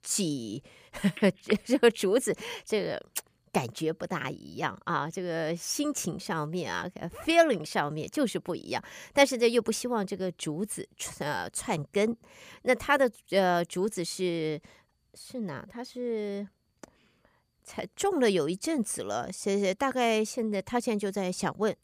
几这个竹子，这个。感觉不大一样啊，这个心情上面啊，feeling 上面就是不一样。但是呢，又不希望这个竹子呃串根。那他的呃竹子是是呢，他是才种了有一阵子了，现在大概现在他现在就在想问